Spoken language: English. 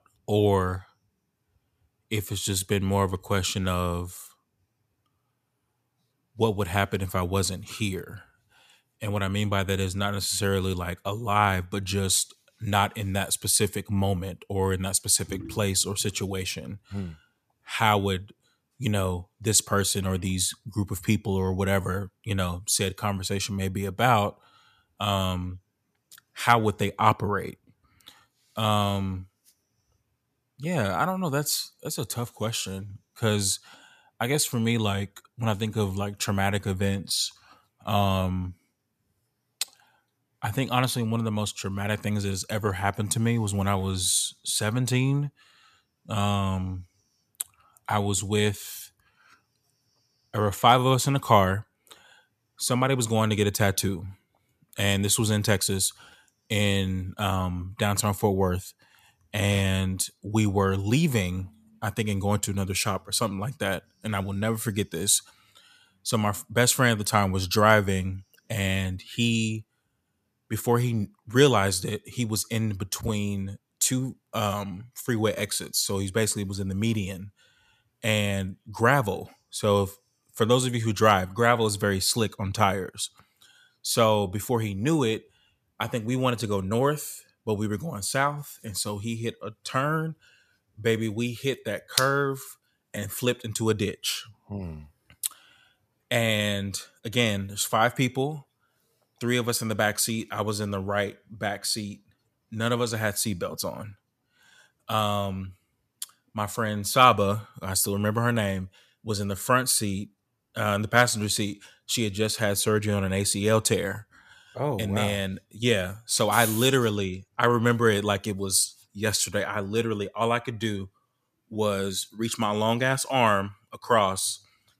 or if it's just been more of a question of what would happen if I wasn't here and what i mean by that is not necessarily like alive but just not in that specific moment or in that specific place or situation hmm. how would you know this person or these group of people or whatever you know said conversation may be about um, how would they operate um, yeah i don't know that's that's a tough question because i guess for me like when i think of like traumatic events um, I think honestly, one of the most traumatic things that has ever happened to me was when I was 17. Um, I was with there were five of us in a car. Somebody was going to get a tattoo. And this was in Texas, in um, downtown Fort Worth. And we were leaving, I think, and going to another shop or something like that. And I will never forget this. So my f- best friend at the time was driving and he before he realized it he was in between two um, freeway exits so he's basically was in the median and gravel so if, for those of you who drive gravel is very slick on tires so before he knew it i think we wanted to go north but we were going south and so he hit a turn baby we hit that curve and flipped into a ditch hmm. and again there's five people Three of us in the back seat. I was in the right back seat. None of us had seatbelts on. Um, my friend Saba, I still remember her name, was in the front seat, uh, in the passenger seat. She had just had surgery on an ACL tear. Oh, and wow. then yeah, so I literally, I remember it like it was yesterday. I literally, all I could do was reach my long ass arm across